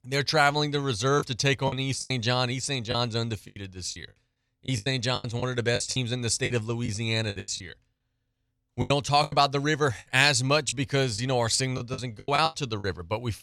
They're traveling the reserve to take on East St. John. East St. John's undefeated this year. East St. John's one of the best teams in the state of Louisiana this year. We don't talk about the river as much because, you know, our signal doesn't go out to the river, but we